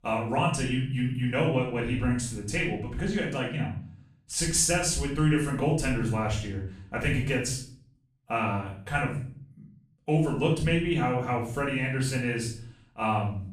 uh Ronta, you you you know what what he brings to the table. But because you had like, you know, success with three different goaltenders last year, I think it gets uh, kind of overlooked maybe how how Freddie Anderson is um,